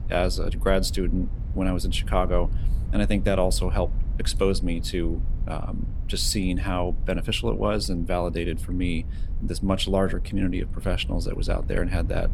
as a grad student when i was in chicago and i think that also helped expose me to um, just seeing how beneficial it was and validated for me this much larger community of professionals that was out there and had that